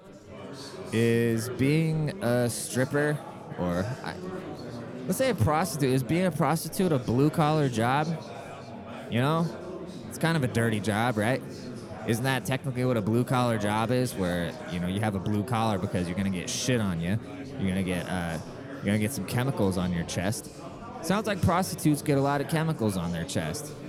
is being a stripper, or I, let's say a prostitute, is being a prostitute a blue collar job? You know, it's kind of a dirty job, right? Isn't that technically what a blue collar job is, where you know you have a blue collar because you're gonna get shit on you. You're gonna get uh you're gonna get some chemicals on your chest. Sounds like prostitutes get a lot of chemicals on their chest.